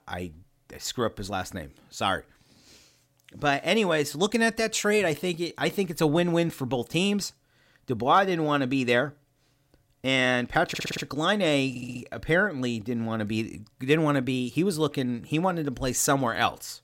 I, I screw up his last name. Sorry, but anyways, looking at that trade, I think it. I think it's a win-win for both teams. Dubois didn't want to be there. And Patrick Line apparently didn't want to be didn't want to be, he was looking he wanted to play somewhere else.